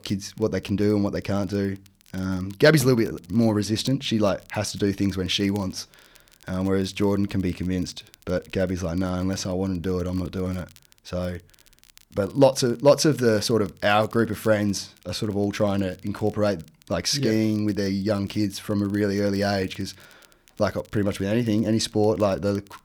kids what they can do and what they can't do. Um, Gabby's a little bit more resistant. she like has to do things when she wants um, whereas Jordan can be convinced but Gabby's like no unless I want to do it, I'm not doing it so but lots of lots of the sort of our group of friends are sort of all trying to incorporate like skiing yep. with their young kids from a really early age because like pretty much with anything any sport like the